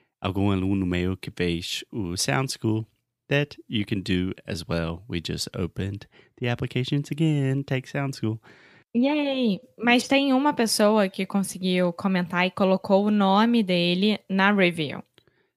algum aluno meu que fez o Sound School that you can do as well. We just opened the applications again. Take Sound School. Yay. Mas tem uma pessoa que conseguiu comentar e colocou o nome dele na review.